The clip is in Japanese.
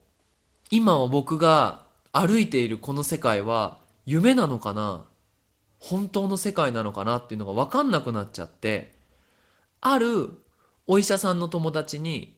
今は僕が歩いているこの世界は夢なのかな本当の世界なのかなっていうのが分かんなくなっちゃって。あるお医者さんの友達に